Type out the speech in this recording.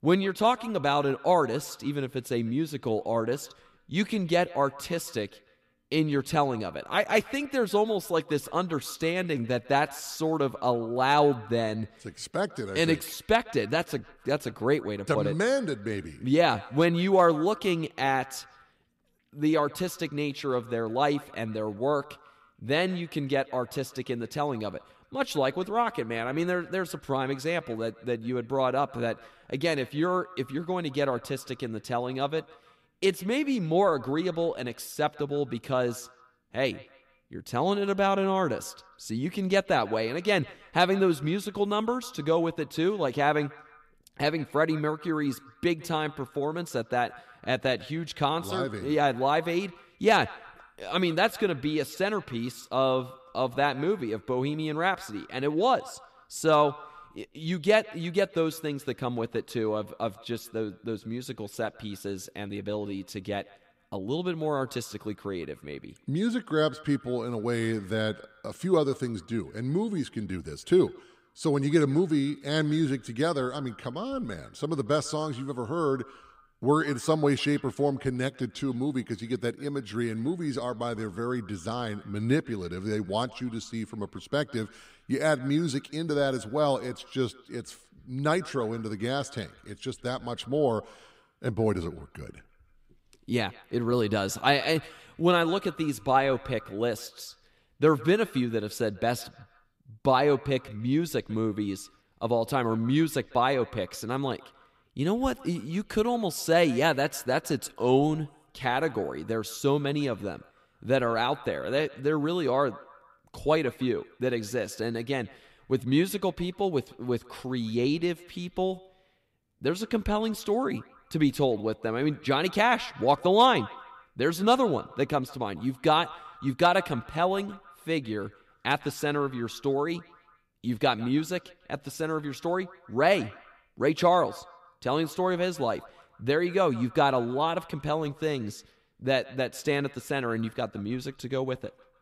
When you're talking about an artist, even if it's a musical artist, you can get artistic in your telling of it. I, I think there's almost like this understanding that that's sort of allowed then. It's expected I and think. and expected. That's a that's a great way to Demanded, put it. Demanded maybe. Yeah, when you are looking at the artistic nature of their life and their work. Then you can get artistic in the telling of it. Much like with Rocket Man. I mean, there there's a prime example that, that you had brought up that again, if you're if you're going to get artistic in the telling of it, it's maybe more agreeable and acceptable because, hey, you're telling it about an artist. So you can get that way. And again, having those musical numbers to go with it too, like having having Freddie Mercury's big time performance at that at that huge concert. yeah, live aid. Yeah. I mean that's going to be a centerpiece of of that movie of Bohemian Rhapsody and it was. So y- you get you get those things that come with it too of of just those those musical set pieces and the ability to get a little bit more artistically creative maybe. Music grabs people in a way that a few other things do and movies can do this too. So when you get a movie and music together, I mean come on man, some of the best songs you've ever heard we're in some way shape or form connected to a movie because you get that imagery and movies are by their very design manipulative they want you to see from a perspective you add music into that as well it's just it's nitro into the gas tank it's just that much more and boy does it work good yeah it really does i, I when i look at these biopic lists there have been a few that have said best biopic music movies of all time or music biopics and i'm like you know what? You could almost say, yeah, that's that's its own category. There's so many of them that are out there. They, there really are quite a few that exist. And again, with musical people, with with creative people, there's a compelling story to be told with them. I mean, Johnny Cash, Walk the Line. There's another one that comes to mind. You've got you've got a compelling figure at the center of your story. You've got music at the center of your story. Ray, Ray Charles. Telling the story of his life. There you go. You've got a lot of compelling things that that stand at the center and you've got the music to go with it.